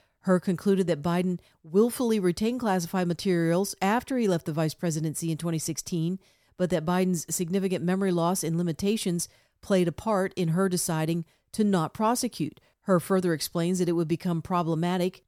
Her concluded that Biden willfully retained classified materials after he left the vice presidency in 2016, but that Biden's significant memory loss and limitations played a part in her deciding to not prosecute. Her further explains that it would become problematic